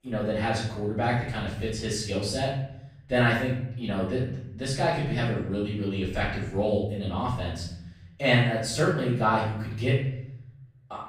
you know that has a quarterback that kind of fits his skill set. Then I think you know th- this guy could be, have a really really effective role in an offense, and uh, certainly a guy who could get,